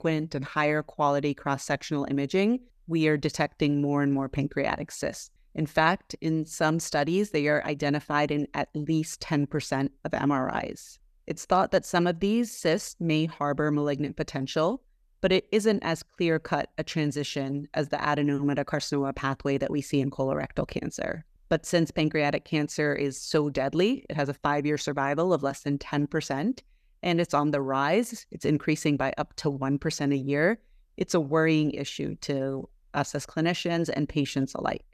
and higher quality cross sectional imaging, we are detecting more and more pancreatic cysts. In fact, in some studies they are identified in at least 10% of MRIs. It's thought that some of these cysts may harbor malignant potential, but it isn't as clear-cut a transition as the adenoma-carcinoma pathway that we see in colorectal cancer. But since pancreatic cancer is so deadly, it has a 5-year survival of less than 10% and it's on the rise, it's increasing by up to 1% a year. It's a worrying issue to us as clinicians and patients alike.